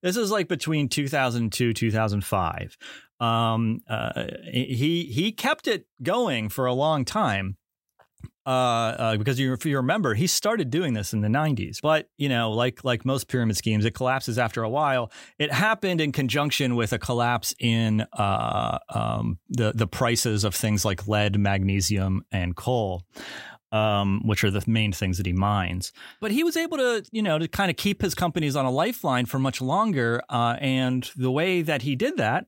this is like between two thousand two two thousand five. Um, uh, he he kept it going for a long time. Uh, uh because you if you remember he started doing this in the 90s but you know like like most pyramid schemes it collapses after a while it happened in conjunction with a collapse in uh, um, the the prices of things like lead magnesium and coal um, which are the main things that he mines? But he was able to, you know, to kind of keep his companies on a lifeline for much longer. Uh, and the way that he did that